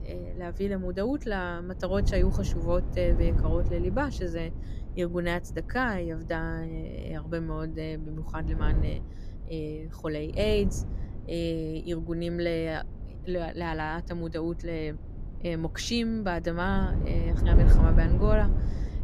להביא למודעות למטרות שהיו חשובות ויקרות לליבה, שזה ארגוני הצדקה, היא עבדה הרבה מאוד, במיוחד למען חולי איידס, ארגונים להעלאת המודעות למוקשים באדמה אחרי המלחמה באנגולה.